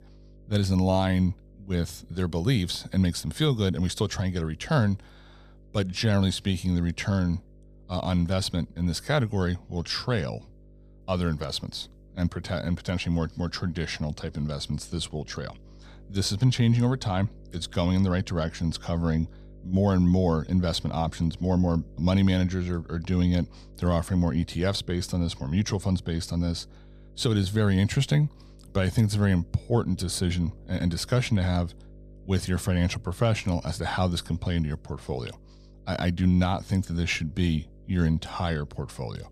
that is in line with their beliefs and makes them feel good. And we still try and get a return. But generally speaking, the return uh, on investment in this category will trail other investments and, prote- and potentially more more traditional type investments. This will trail. This has been changing over time. It's going in the right direction. It's covering more and more investment options. More and more money managers are, are doing it. They're offering more ETFs based on this, more mutual funds based on this. So it is very interesting, but I think it's a very important decision and discussion to have with your financial professional as to how this can play into your portfolio. I, I do not think that this should be your entire portfolio.